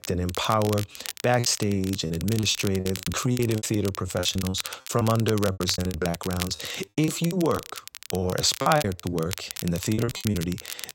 and empower backstage and administrative and creative theater professionals from underrepresented backgrounds. If you work or aspire to work in the theater community,